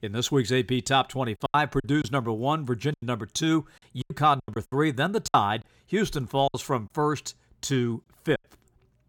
in this week's ap top twenty five purdue's number one virginia number two yukon number three then the tide houston falls from first to fifth.